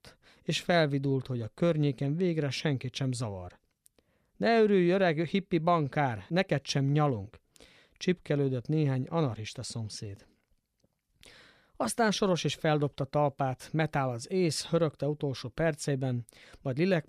és felvidult, hogy a környéken végre senki sem zavar. Ne örülj öreg, hippi bankár, neked sem nyalunk, csipkelődött néhány anarista szomszéd. Aztán Soros is feldobta talpát, metál az ész, hörögte utolsó percében, majd lilek